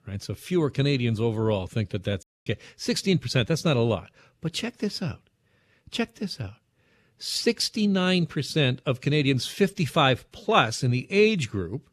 right so fewer Canadians overall think that that's okay 16% that's not a lot but check this out check this out 69% of Canadians 55 plus in the age group